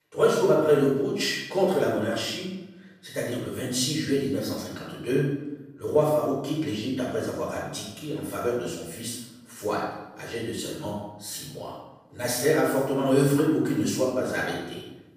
Trois jours après l'opposition contre la monarchie, c'est-à-dire le 26 juillet 1952, le roi Farouk quitte l'Égypte après avoir abdiqué en faveur de son fils Fouad, âgé de seulement 6 mois. Nasser a fortement œuvré pour qu'il ne soit pas arrêté.